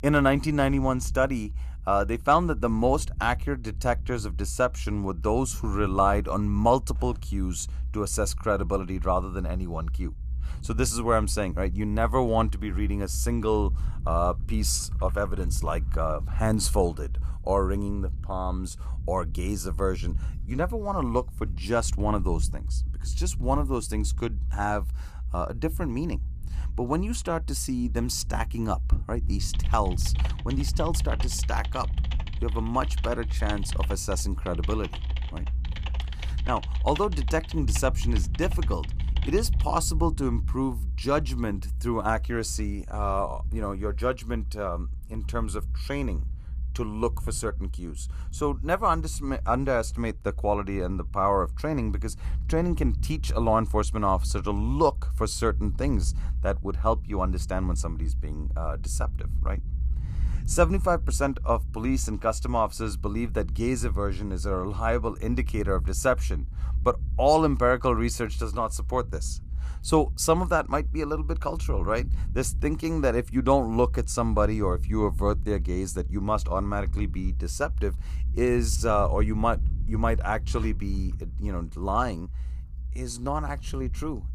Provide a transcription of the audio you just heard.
study, uh, they found that the most accurate detectors of deception were those who relied on multiple cues to assess credibility rather than any one cue. So, this is where I'm saying, right? You never want to be reading a single uh, piece of evidence like uh, hands folded or wringing the palms or gaze aversion. You never want to look for just one of those things because just one of those things could have uh, a different meaning. But when you start to see them stacking up, right, these tells, when these tells start to stack up, you have a much better chance of assessing credibility, right? now although detecting deception is difficult it is possible to improve judgment through accuracy uh, you know your judgment um, in terms of training to look for certain cues so never underestimate the quality and the power of training because training can teach a law enforcement officer to look for certain things that would help you understand when somebody's being uh, deceptive right 75% of police and custom officers believe that gaze aversion is a reliable indicator of deception but all empirical research does not support this so some of that might be a little bit cultural right this thinking that if you don't look at somebody or if you avert their gaze that you must automatically be deceptive is uh, or you might you might actually be you know lying is not actually true